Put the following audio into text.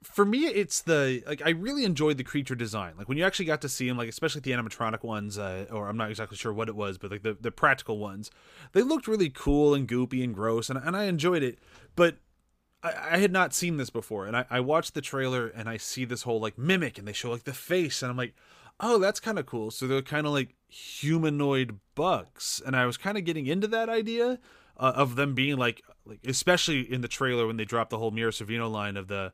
for me, it's the like I really enjoyed the creature design. Like when you actually got to see them, like especially the animatronic ones, uh, or I'm not exactly sure what it was, but like the, the practical ones, they looked really cool and goopy and gross. And, and I enjoyed it, but I, I had not seen this before. And I, I watched the trailer and I see this whole like mimic and they show like the face. And I'm like, oh, that's kind of cool. So they're kind of like humanoid bucks. And I was kind of getting into that idea uh, of them being like, like, especially in the trailer when they dropped the whole Mira Servino line of the.